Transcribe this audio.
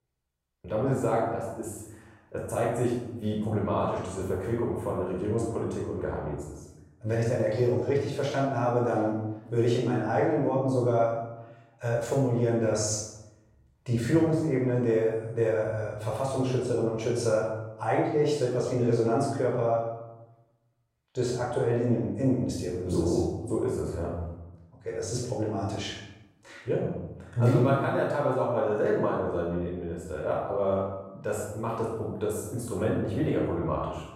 Und da muss ich sagen, das ist, es zeigt sich, wie problematisch diese Verquickung von Regierungspolitik und Geheimdienst ist. Wenn ich deine Erklärung richtig verstanden habe, dann würde ich in meinen eigenen Worten sogar äh, formulieren, dass die Führungsebene der, der äh, Verfassungsschützerinnen und Schützer eigentlich so etwas wie ein Resonanzkörper des aktuellen Innen- Innenministeriums so, ist. So ist es ja. Okay, das ist problematisch. Ja, wie? also man kann ja teilweise auch mal derselben Meinung sein wie ein Innenminister, ja, aber das macht das, Pro- das Instrument nicht weniger problematisch.